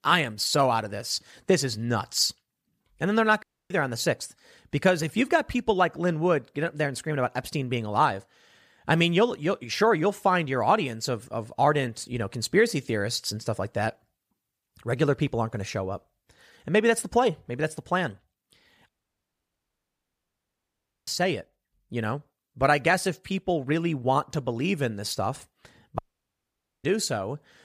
I am so out of this. This is nuts and then they're not going there on the 6th because if you've got people like lynn wood get up there and screaming about epstein being alive i mean you'll you'll sure you'll find your audience of, of ardent you know conspiracy theorists and stuff like that regular people aren't going to show up and maybe that's the play maybe that's the plan say it you know but i guess if people really want to believe in this stuff by do so,